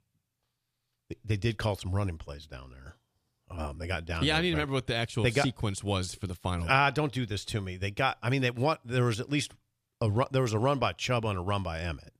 They, they did call some running plays down there. Um, they got down. Yeah, there, I need to remember what the actual sequence got, was for the final. Uh, don't do this to me. They got. I mean, they want. There was at least a run, there was a run by Chubb on a run by Emmett